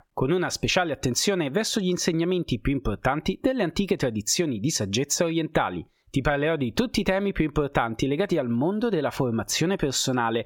con una speciale attenzione verso gli insegnamenti più importanti delle antiche tradizioni di saggezza orientali. Ti parlerò di tutti i temi più importanti legati al mondo della formazione personale,